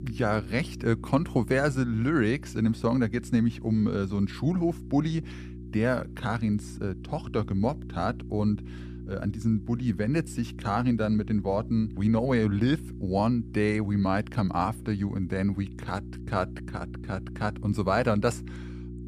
ja recht äh, kontroverse Lyrics in dem Song. Da geht es nämlich um äh, so einen Schulhofbully, der Karins äh, Tochter gemobbt hat. Und äh, an diesen Bully wendet sich Karin dann mit den Worten We know where you live one day we might come after you and then we cut, cut, cut, cut, cut und so weiter. Und das